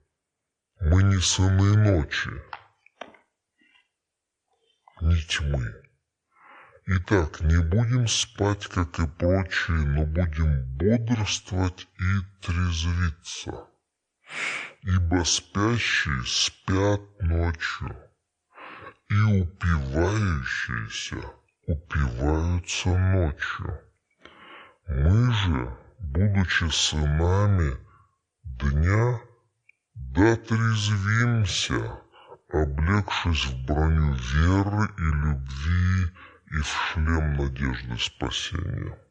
мы не сыны ночи, не тьмы. Итак, не будем спать, как и прочие, но будем бодрствовать и трезвиться, ибо спящие спят ночью, и упивающиеся упиваются ночью. Мы же, будучи сынами дня, да трезвимся. Облегшись в броню веры и любви и в шлем надежды спасения.